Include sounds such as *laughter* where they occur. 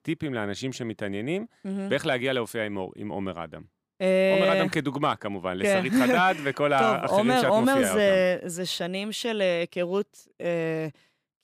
טיפים לאנשים שמתעניינים, mm-hmm. ואיך להגיע להופיע עם, עם, עם עומר אדם? *אז* עומר אדם כדוגמה כמובן, כן. לשרית חדד וכל *laughs* טוב, האחרים עומר, שאת עומר מופיעה. טוב, עומר זה שנים של היכרות, uh, uh,